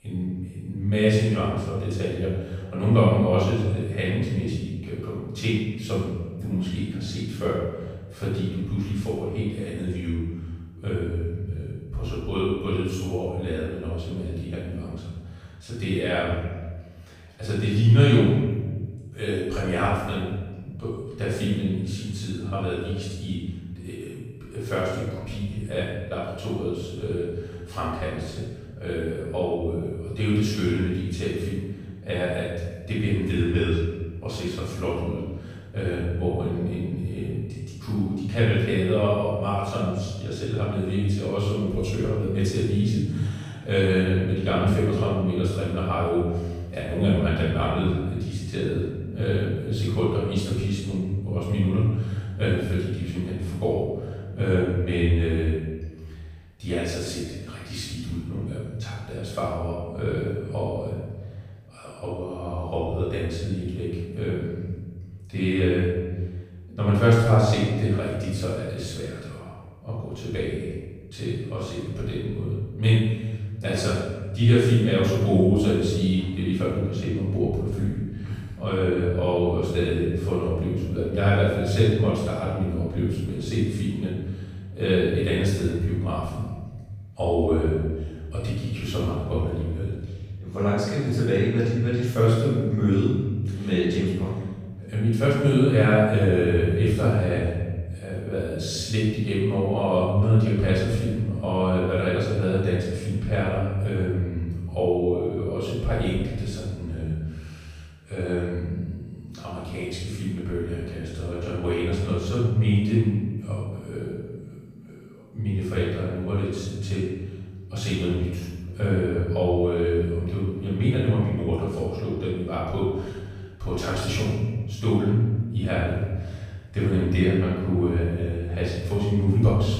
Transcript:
en en masse nuancer og detaljer og nogle gange også handlingsmæssige ting som du måske ikke har set før, fordi du pludselig får et helt andet view øh, på så både på det store lade, men også med alle de her nuancer. Så det er, altså det ligner jo øh, premiereaftenen, på, da filmen i sin tid har været vist i øh, første kopi af laboratoriets øh, fremkaldelse. Øh, og, øh, og det er jo det skønne ved digital film, er, at det bliver den ved med og se så flot ud. Æh, hvor en, en, de, de, kunne, de kavalkader og marathons, jeg selv har medvirket til også, som operatør har været med til at vise, med de gamle 35 mm strimler, har jo, ja, nogle af dem har endda manglet de citerede øh, sekunder, hist og pist, nogle også minutter, øh, fordi de simpelthen forgår. Æh, men øh, de har altså set rigtig skidt ud, nogle af dem tabte deres farver øh, og og har hoppet og danset i et væk. Øhm, det, øh, når man først har set det rigtigt, så er det svært at, at gå tilbage til at se det på den måde. Men altså, de her film er jo så gode, så jeg vil sige, det er lige før du kan se dem ombord på et fly, mm. og, og, og stadig få en oplevelse ud af dem. Jeg har i hvert fald selv måtte starte min oplevelse med at se filmene øh, et andet sted end biografen. Og, øh, og det gik jo så meget godt alligevel. Jamen, hvor langt skal vi tilbage? Hvad er, dit, hvad er dit første møde med James Bond? Mit første møde er øh, efter at have, have været slæbt igennem over 100 Dirk film og hvad der ellers har været af danske filmperler øh, og øh, også et par enkelte sådan, øh, øh, amerikanske film med Burt Lancaster og John Wayne og sådan noget, Så mente øh, øh, mine forældre, at nu var det tid til at se noget nyt. Øh, og øh, om det var, jeg mener det var min mor der foreslog Da vi var på, på tankstationen Stolen i Herlev Det var nemlig der man kunne øh, have sit, få sin moviebox